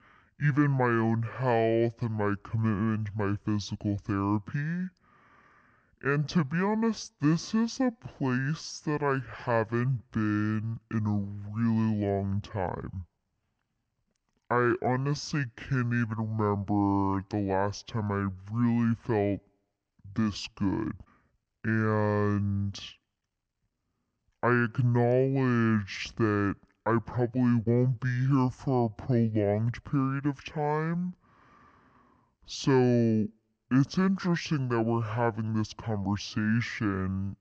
even my own health and my commitment to my physical therapy. And to be honest, this is a place that I haven't been in a really long time. I honestly can't even remember the last time I really felt this good. And I acknowledge that I probably won't be here for a prolonged period of time. So, it's interesting that we're having this conversation